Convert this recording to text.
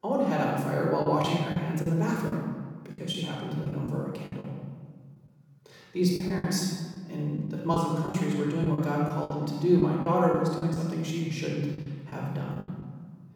own head on fire while washing her hands in the bathroom because she happened to lean over a candle. These parents in the Muslim countries were doing what God called them to do. My daughter was doing something she shouldn't have done.